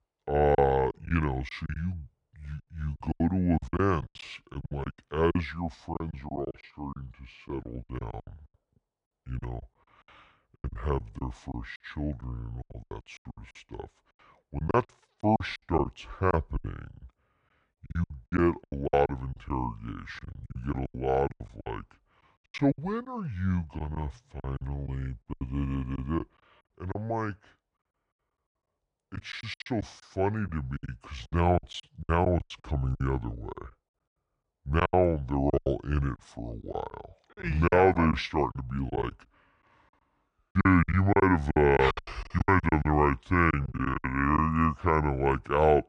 uh you know so you you, you go to events and like as your friends are all starting to settle down you know, and have their first children and all that sort of stuff. When that first starts happening, you get a lot of interrogation. You get a lot of like, so when are you gonna finally? Ba-da-da-da-da? And I'm like, it's just so funny to me because now it's now it's coming the other way. Now they're all in it for a while. Yeah. Now they're starting to be like, dude, you might have uh, you might have done the right thing, dude. You're, you're kind of like out.